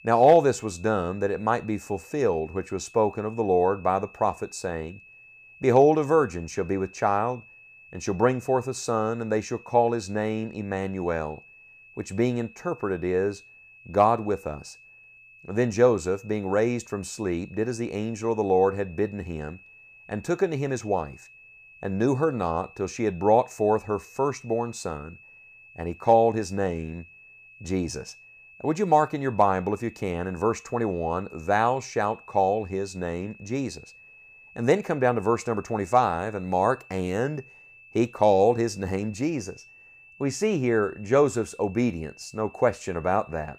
Now all this was done, that it might be fulfilled which was spoken of the Lord by the prophet, saying, Behold, a virgin shall be with child, and shall bring forth a son, and they shall call his name Emmanuel, which being interpreted is, God with us. And then Joseph, being raised from sleep, did as the angel of the Lord had bidden him, and took unto him his wife and knew her not till she had brought forth her firstborn son and he called his name Jesus would you mark in your bible if you can in verse 21 thou shalt call his name Jesus and then come down to verse number 25 and mark and he called his name Jesus we see here Joseph's obedience no question about that